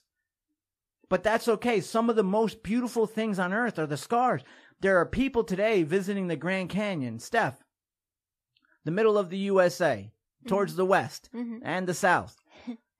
But that's okay. Some of the most beautiful things on earth are the scars. There are people today visiting the Grand Canyon. Steph, the middle of the USA, towards mm-hmm. the west mm-hmm. and the south.